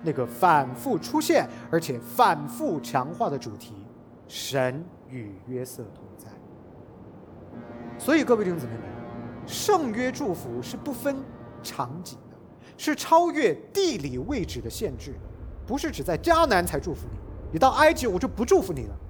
那个反复出现而且反复强化的主题：神与约瑟同在。所以，各位弟兄姊妹们，圣约祝福是不分场景。是超越地理位置的限制的，不是只在迦南才祝福你，你到埃及我就不祝福你